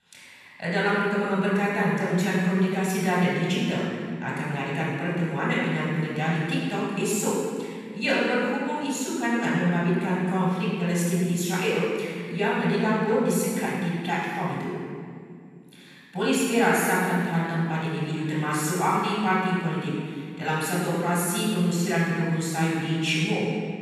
Dalam perkembangan berkaitan, Kementerian Komunikasi dan Digital akan mengadakan pertemuan dengan pengendali TikTok esok. Ia berhubung isu kandungan membabitkan konflik Palestin israel yang dilaporkan disekat di platform itu. Polis Perak sahkan tahan empat individu termasuk ahli parti politik dalam satu operasi pengusiran pekebun sayur di Cemo